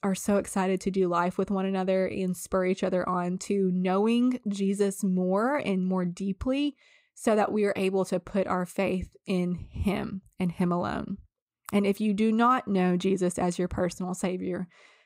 are so excited to do life with one another and spur each other on to knowing Jesus more and more deeply so that we are able to put our faith in Him and Him alone. And if you do not know Jesus as your personal Savior,